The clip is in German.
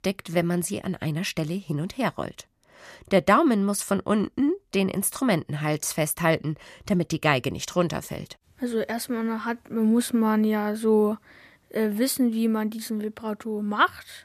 wenn man sie an einer Stelle hin und her rollt. Der Daumen muss von unten den Instrumentenhals festhalten, damit die Geige nicht runterfällt. Also erstmal hat, muss man ja so äh, wissen, wie man diesen Vibrator macht